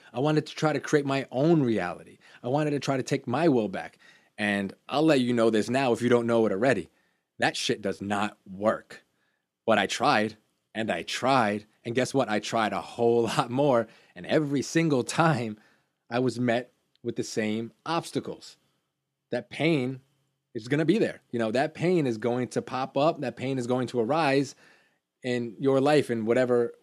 I wanted to try to create my own reality. I wanted to try to take my will back. And I'll let you know this now if you don't know it already. That shit does not work. But I tried and I tried. And guess what? I tried a whole lot more. And every single time I was met with the same obstacles. That pain is going to be there. You know, that pain is going to pop up, that pain is going to arise in your life in whatever